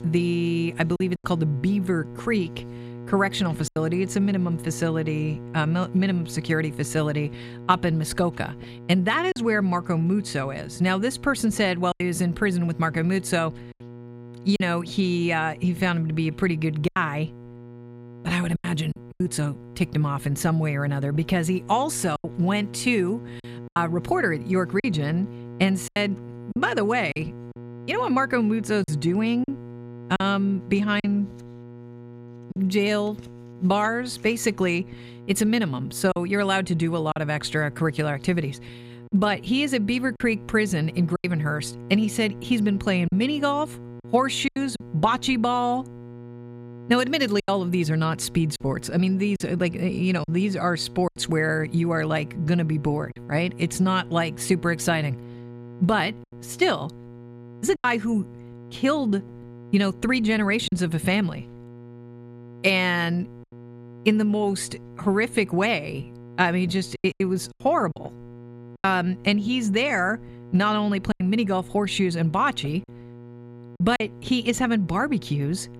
the, I believe it's called the Beaver Creek Correctional Facility. It's a minimum facility, uh, m- minimum security facility up in Muskoka. And that is where Marco Muzzo is. Now, this person said while he was in prison with Marco Muzzo, you know, he uh, he found him to be a pretty good guy. But I would imagine Muzzo ticked him off in some way or another because he also went to a reporter at York Region and said, By the way, you know what Marco Muzzo's doing um, behind jail bars? Basically, it's a minimum. So you're allowed to do a lot of extracurricular activities. But he is at Beaver Creek Prison in Gravenhurst. And he said he's been playing mini golf, horseshoes, bocce ball. Now admittedly, all of these are not speed sports I mean these are like you know these are sports where you are like gonna be bored, right? It's not like super exciting, but still, there's a guy who killed you know three generations of a family, and in the most horrific way, I mean just it, it was horrible um, and he's there not only playing mini golf horseshoes and bocce but he is having barbecues.